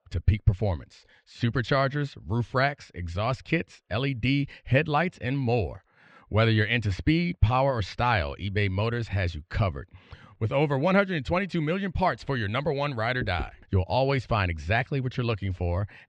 to peak performance. Superchargers, roof racks, exhaust kits, LED headlights, and more. Whether you're into speed, power, or style, eBay Motors has you covered. With over 122 million parts for your number one ride or die, you'll always find exactly what you're looking for.